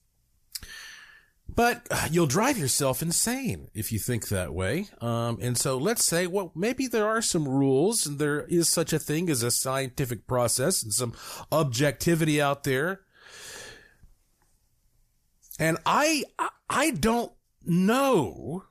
But you'll drive yourself insane if you think that way. Um, and so, let's say, well, maybe there are some rules, and there is such a thing as a scientific process and some objectivity out there. And I, I, I don't. No.